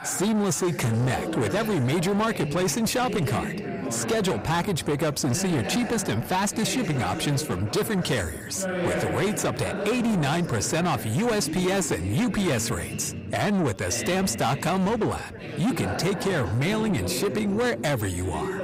Seamlessly connect with every major marketplace and shopping cart. Schedule package pickups and see your cheapest and fastest shipping options from different carriers, with rates up to 89% off USPS and UPS rates, and with the Stamps.com mobile app. You can take care of mailing and shipping wherever you are.